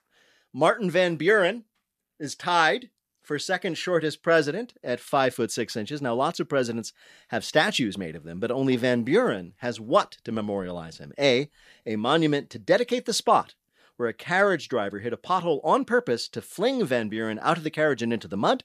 Martin Van Buren. Is tied for second shortest president at five foot six inches. Now, lots of presidents have statues made of them, but only Van Buren has what to memorialize him. A, a monument to dedicate the spot where a carriage driver hit a pothole on purpose to fling Van Buren out of the carriage and into the mud.